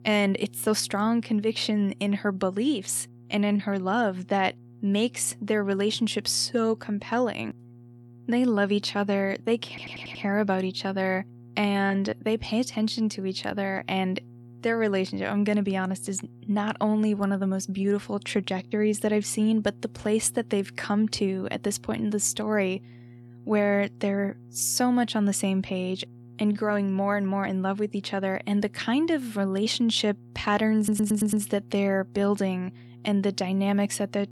and it's so strong conviction in her beliefs and in her love that makes their relationship so compelling they love each other they care about each other and they pay attention to each other and their relationship, I'm going to be honest, is not only one of the most beautiful trajectories that I've seen, but the place that they've come to at this point in the story, where they're so much on the same page and growing more and more in love with each other, and the kind of relationship patterns that they're building, and the dynamics that they're